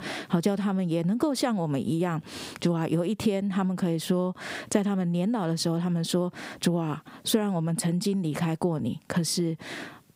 ，好叫他们也能够像我们一样，主啊，有一天他们可以说，在他们年老的时候，他们说，主啊，虽然我们曾经离开过你，可是。